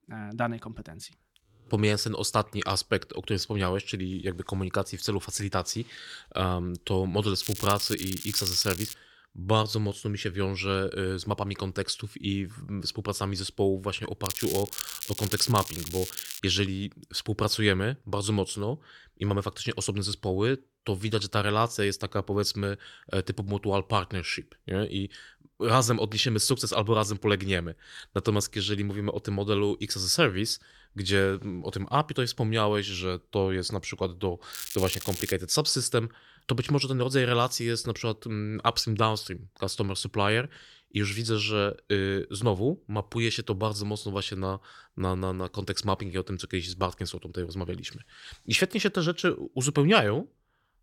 danej kompetencji. Pomijając ten ostatni aspekt, o którym wspomniałeś, czyli jakby komunikacji w celu facylitacji, to model współpracy i X as a Service bardzo mocno mi się wiąże z mapami kontekstów i współpracami zespołów, właśnie oparciu o kontekst mapping, bo jeżeli współpracujemy bardzo mocno i mamy faktycznie osobne zespoły, to widać, że ta relacja jest taka, powiedzmy, typu mutual partnership nie? i razem odniesiemy sukces albo razem polegniemy. Natomiast jeżeli mówimy o tym modelu X as a service, gdzie o tym api to wspomniałeś, że to jest na przykład do, do właśnie complicated subsystem. To być może ten rodzaj relacji jest na przykład upstream, downstream, customer, supplier, i już widzę, że znowu mapuje się to bardzo mocno właśnie na kontekst na, na, na mapping i o tym, co kiedyś z Bartkiem o tym tutaj rozmawialiśmy. I świetnie się te rzeczy uzupełniają,